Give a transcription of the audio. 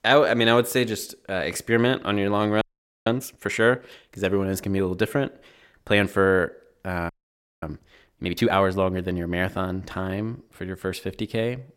I, w- I mean, I would say just uh, experiment on your long runs for sure, because everyone is going to be a little different. Plan for um, maybe two hours longer than your marathon time for your first 50K